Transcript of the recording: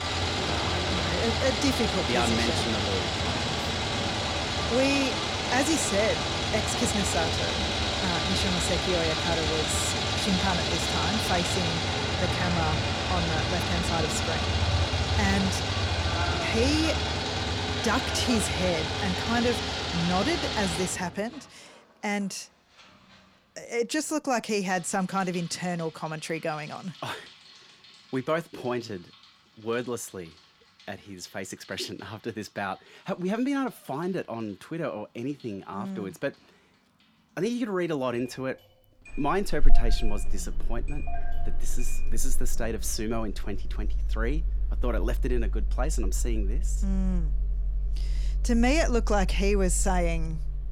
Well, wow, I know yeah, the, a, a difficult the position. The unmentionable playoff. Yeah. We, as you said, ex Kisnesato, uh, Nishonoseki Oyakata, was shimpan at this time, facing the camera on the left hand side of screen. And he ducked his head and kind of nodded as this happened. And it just looked like he had some kind of internal commentary going on. we both pointed. Wordlessly, at his face expression after this bout, we haven't been able to find it on Twitter or anything afterwards. Mm. But I think you could read a lot into it. My interpretation was disappointment that this is this is the state of sumo in twenty twenty three. I thought it left it in a good place, and I'm seeing this. Mm. To me, it looked like he was saying,